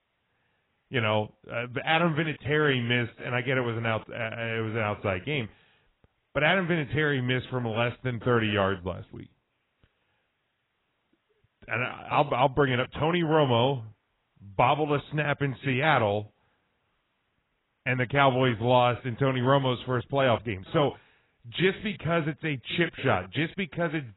You know, uh, Adam Vinatieri missed, and I get it was an out. Uh, it was an outside game, but Adam Vinatieri missed from less than thirty yards last week. And I'll I'll bring it up. Tony Romo bobbled a snap in Seattle, and the Cowboys lost in Tony Romo's first playoff game. So. Just because it's a chip shot, just because it's